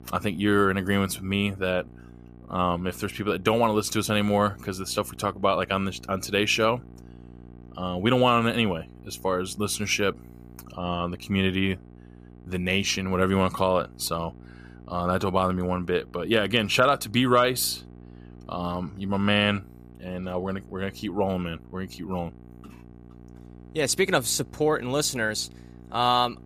I think you're in agreement with me that um, if there's people that don't want to listen to us anymore because the stuff we talk about, like on this on today's show, uh, we don't want it anyway. As far as listenership, uh, the community, the nation, whatever you want to call it, so. Uh, that don't bother me one bit, but yeah, again, shout out to B Rice, um, you're my man, and uh, we're gonna we're gonna keep rolling, man. We're gonna keep rolling. Yeah, speaking of support and listeners, um,